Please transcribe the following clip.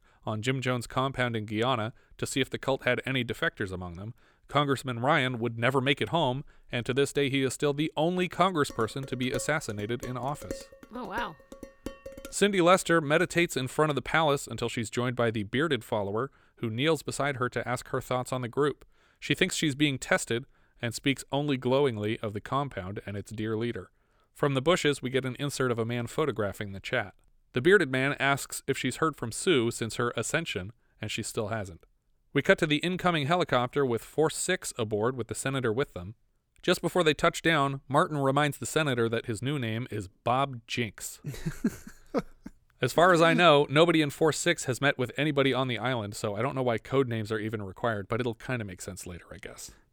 on Jim Jones' compound in Guiana to see if the cult had any defectors among them. Congressman Ryan would never make it home, and to this day he is still the only congressperson to be assassinated in office. Oh, wow. Cindy Lester meditates in front of the palace until she's joined by the bearded follower who kneels beside her to ask her thoughts on the group. She thinks she's being tested and speaks only glowingly of the compound and its dear leader. From the bushes, we get an insert of a man photographing the chat. The bearded man asks if she's heard from Sue since her ascension, and she still hasn't. We cut to the incoming helicopter with Force Six aboard with the Senator with them. Just before they touch down, Martin reminds the senator that his new name is Bob Jinx. as far as I know, nobody in Force Six has met with anybody on the island, so I don't know why code names are even required, but it'll kinda make sense later, I guess.